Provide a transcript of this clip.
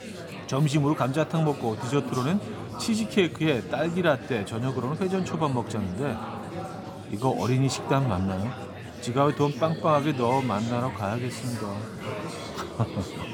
점심으로 감자탕 먹고 디저트로는 치즈케이크에 딸기라떼, 저녁으로는 회전초밥 먹자는데 이거 어린이 식단 맞나요? 지갑에 돈 빵빵하게 넣어 만나러 가야겠습니다.